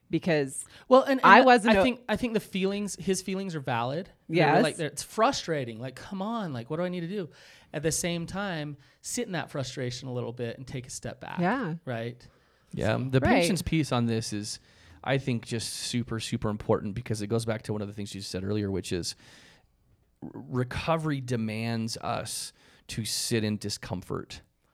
because well and, and i wasn't I think, I think the feelings his feelings are valid yeah like they're, it's frustrating like come on like what do i need to do at the same time sit in that frustration a little bit and take a step back yeah right yeah so, the patient's right. piece on this is i think just super super important because it goes back to one of the things you said earlier which is recovery demands us to sit in discomfort